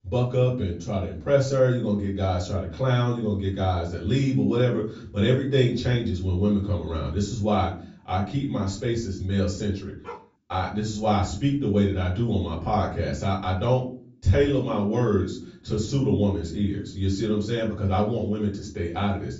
buck up and try to impress her you're gonna get guys try to clown you're gonna get guys that leave or whatever but everything changes when women come around this is why i keep my spaces male centric i this is why i speak the way that i do on my podcast i, I don't Tailor my words to suit a woman's ears. You see what I'm saying? Because I want women to stay out of this.